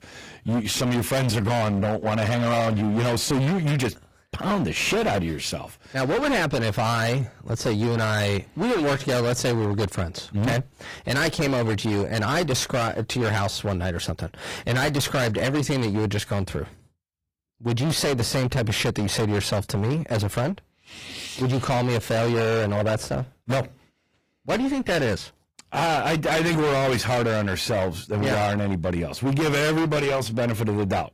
you some of your friends are gone. Don't want to hang around you. You know, so you you just. Pound the shit out of yourself. Now, what would happen if I, let's say you and I, we didn't work together, let's say we were good friends, mm-hmm. okay? And I came over to you and I described to your house one night or something, and I described everything that you had just gone through. Would you say the same type of shit that you say to yourself to me as a friend? Would you call me a failure and all that stuff? No. Why do you think that is? Uh, I, I think we're always harder on ourselves than yeah. we are on anybody else. We give everybody else the benefit of the